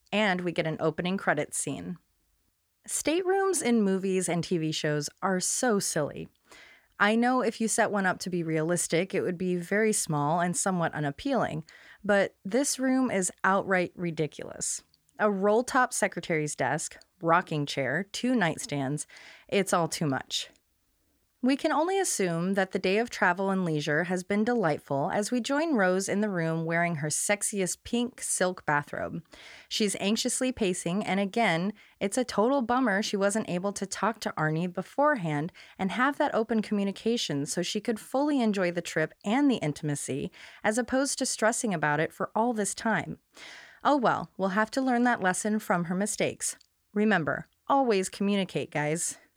and we get an opening credit scene. State rooms in movies and TV shows are so silly. I know if you set one up to be realistic, it would be very small and somewhat unappealing, but this room is outright ridiculous. A roll-top secretary's desk Rocking chair, two nightstands, it's all too much. We can only assume that the day of travel and leisure has been delightful as we join Rose in the room wearing her sexiest pink silk bathrobe. She's anxiously pacing, and again, it's a total bummer she wasn't able to talk to Arnie beforehand and have that open communication so she could fully enjoy the trip and the intimacy as opposed to stressing about it for all this time. Oh well, we'll have to learn that lesson from her mistakes remember always communicate guys.